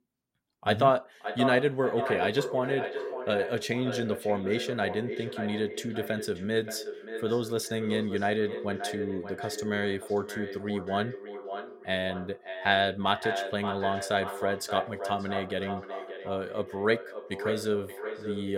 I thought United were okay. I just wanted a, a change in the formation. I didn't think you needed two defensive mids. For those listening in, United went to the customary four-two-three-one and had Matic playing alongside Fred Scott McTominay getting. A break because of the